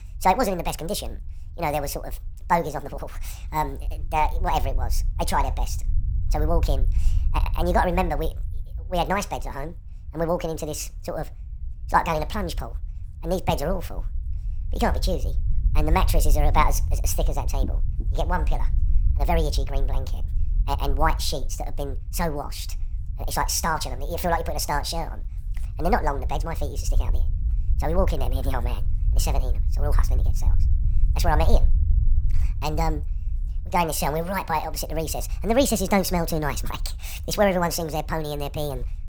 So it wasn't in the best condition. You know, there was sort of bogies on the wall, um, whatever it was. They tried their best. So we walk in and you've got to remember we, we had nice beds at home. And we're walking into this sort of, it's like going in a plunge pool. And these beds are awful. But you can't be choosy. And the mattresses are about as, as as thick as that table. You get one pillar and a very itchy green blanket and, and white sheets that have been so washed. And it's like starching them. You feel like you're putting a starch shirt on. And they're not long, the beds. My feet used to stick out the end. So we walk in there, me and the old man, and there's 17 of us, so we're all hustling to get cells. That's where I met Ian. And um, we go in this cell and we're right by opposite the recess. And the recesses don't smell too nice, Mike. it's where everyone sings their pony and their pee and